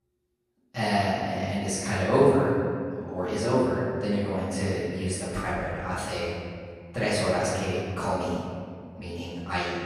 and, and is kind of over or is over, then you're going to use the preterite. Ate tres horas que comí meaning i